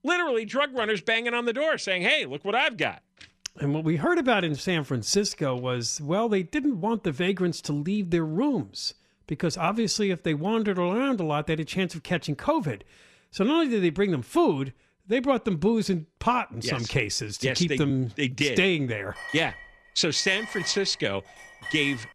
Literally, drug runners banging on the door saying, Hey, look what I've got. And what we heard about in San Francisco was well, they didn't want the vagrants to leave their rooms because obviously, if they wandered around a lot, they had a chance of catching COVID. So, not only did they bring them food, they brought them booze and pot in yes. some cases to yes, keep they, them they did. staying there. Yeah. So, San Francisco. Gave,